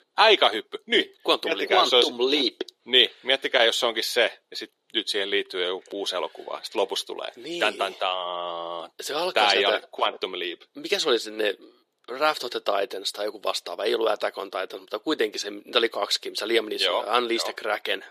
Aikahyppy, niin. Quantum, Quantum olisi... Leap. Niin, miettikää, jos se onkin se, ja sitten nyt siihen liittyy joku kuusi elokuvaa, sitten lopussa tulee. Niin. Tän, tän, Se alkaa tämän, Quantum Leap. Mikä se oli sinne Raft of the Titans tai joku vastaava, ei ollut Attack mutta kuitenkin se, niitä oli kaksikin, missä Liam Neeson, Joo, Kraken